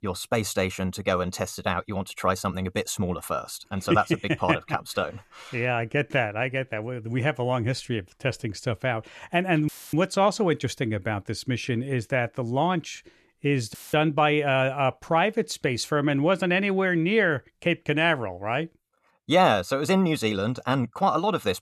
your space station to go and test it out. You want to try something a bit smaller first. And so that's a big part of Capstone. yeah, I get that. I get that. We have a long history of testing stuff out. And, and what's also interesting about this mission is that the launch is done by a, a private space firm and wasn't anywhere near Cape Canaveral, right? Yeah, so it was in New Zealand, and quite a lot of this